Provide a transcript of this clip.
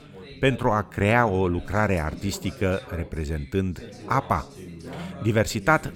pentru a crea o lucrare artistică reprezentând apa. Diversitate